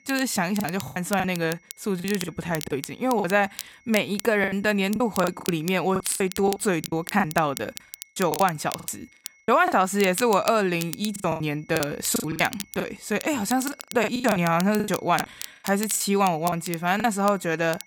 就是想一想就换算那个数据，就觉得不太对劲。因为我在每一个人的年度回顾里面，我最多最多看到的九万小时，九万小时也是我二零一九年的数量。对，所以诶，好像是对一九年好像是九万还是七万，我忘记。反正那时候觉得